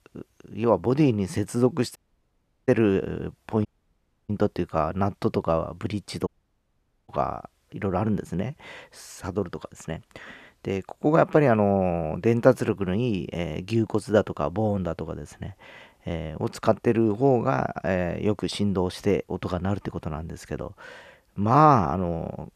要はボディに接続してるポイントっていうかナットとかブリッジとかいろいろあるんですねサドルとかですねでここがやっぱり、あのー、伝達力のいい、えー、牛骨だとかボーンだとかですね、えー、を使ってる方が、えー、よく振動して音が鳴るってことなんですけどまあ、あのー